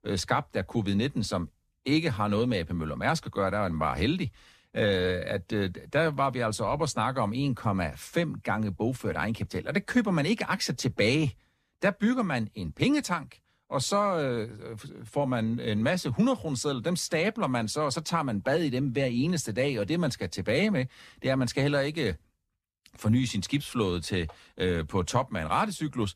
øh, skabt af covid-19, som ikke har noget med EPM Møller Mærsk at gøre, der er den bare heldig, Uh, at uh, der var vi altså op og snakke om 1,5 gange bogført egenkapital, og det køber man ikke aktier tilbage. Der bygger man en pengetank, og så uh, får man en masse 100 dem stabler man så, og så tager man bad i dem hver eneste dag, og det man skal tilbage med, det er, at man skal heller ikke forny sin skibsflåde til, øh, på top med en ratecyklus.